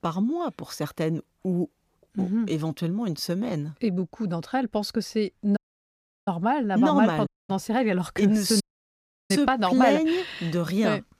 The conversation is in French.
par mois pour certaines ou Mmh. Ou éventuellement une semaine. Et beaucoup d'entre elles pensent que c'est normal, la mort pendant ses rêves, alors que et ce se n'est pas plaignent normal de rien.